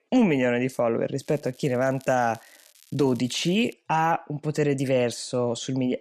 un milione di follower, rispetto a chi ne vanta. 12, ha un potere diverso sul media